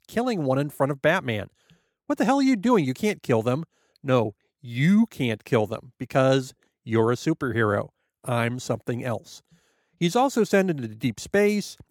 killing one in front of batman. what the hell are you doing? you can't kill them. No, you can't kill them because you're a superhero. I'm something else. He's also sent into deep space,